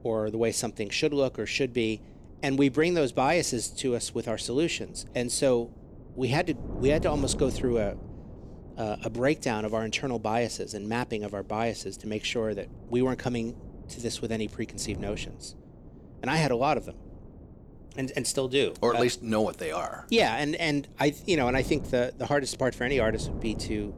or the way something should look or should be and we bring those biases to us with our solutions and so we had to we had to almost go through a, uh, a breakdown of our internal biases and mapping of our biases to make sure that we weren't coming to this with any preconceived notions and i had a lot of them and and still do, or at but, least know what they are. Yeah, and and I you know, and I think the, the hardest part for any artist would be to